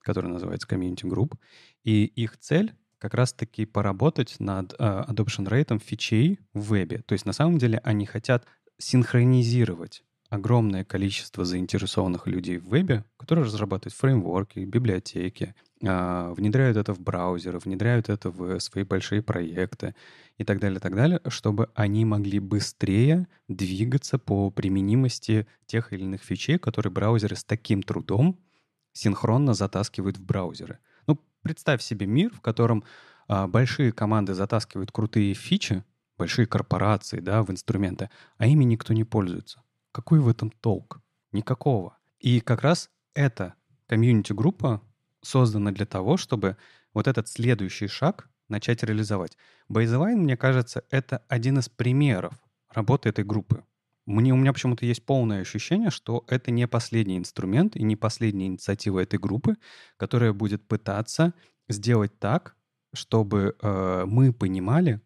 которая называется комьюнити-групп. И их цель как раз-таки поработать над adoption rate фичей в вебе. То есть на самом деле они хотят синхронизировать огромное количество заинтересованных людей в вебе, которые разрабатывают фреймворки, библиотеки, внедряют это в браузеры, внедряют это в свои большие проекты и так далее, так далее, чтобы они могли быстрее двигаться по применимости тех или иных фичей, которые браузеры с таким трудом синхронно затаскивают в браузеры. Ну, представь себе мир, в котором большие команды затаскивают крутые фичи, большие корпорации да, в инструменты, а ими никто не пользуется. Какой в этом толк? Никакого. И как раз эта комьюнити группа создана для того, чтобы вот этот следующий шаг начать реализовать. Бэйзлайн, мне кажется, это один из примеров работы этой группы. Мне, у меня почему-то есть полное ощущение, что это не последний инструмент и не последняя инициатива этой группы, которая будет пытаться сделать так, чтобы э, мы понимали,